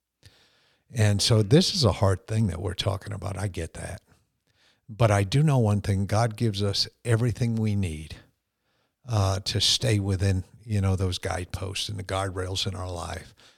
And so this is a hard thing that we're talking about. I get that. But I do know one thing God gives us everything we need uh, to stay within. You know, those guideposts and the guardrails in our life.